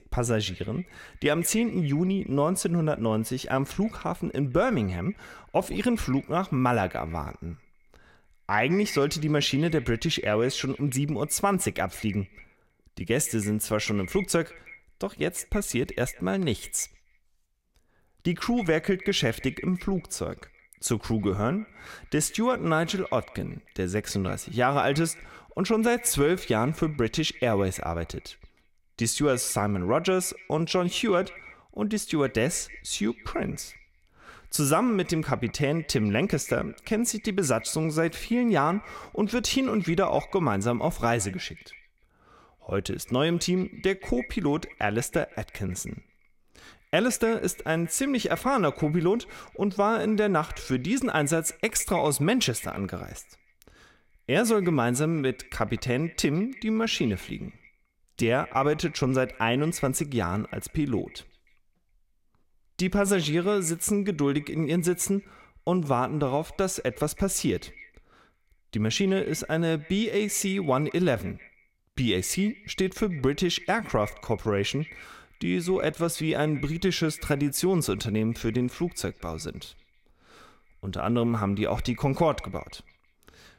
Passagieren, die am 10. Juni 1990 am Flughafen in Birmingham auf ihren Flug nach Malaga warnten. Eigentlich sollte die Maschine der British Airways schon um 7.20 Uhr abfliegen. Die Gäste sind zwar schon im Flugzeug, doch jetzt passiert erstmal nichts. Die Crew werkelt geschäftig im Flugzeug. Zur Crew gehören der Steward Nigel Otkin, der 36 Jahre alt ist und schon seit 12 Jahren für British Airways arbeitet. Die Stewards Simon Rogers und John Hewitt und die Stewardess Sue Prince. Zusammen mit dem Kapitän Tim Lancaster kennt sich die Besatzung seit vielen Jahren und wird hin und wieder auch gemeinsam auf Reise geschickt. Heute ist neu im Team der Co-Pilot Alistair Atkinson. Alistair ist ein ziemlich erfahrener Copilot und war in der Nacht für diesen Einsatz extra aus Manchester angereist. Er soll gemeinsam mit Kapitän Tim die Maschine fliegen. Der arbeitet schon seit 21 Jahren als Pilot. Die Passagiere sitzen geduldig in ihren Sitzen und warten darauf, dass etwas passiert. Die Maschine ist eine BAC 111. BAC steht für British Aircraft Corporation, die so etwas wie ein britisches Traditionsunternehmen für den Flugzeugbau sind. Unter anderem haben die auch die Concorde gebaut.